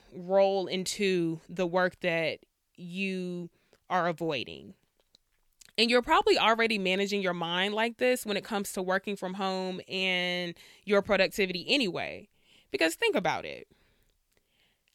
roll into the work that you are avoiding. And you're probably already managing your mind like this when it comes to working from home and your productivity anyway. Because think about it